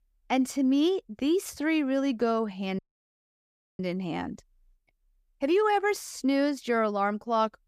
And to me, these three really go hand in hand. Have you ever snoozed your alarm clock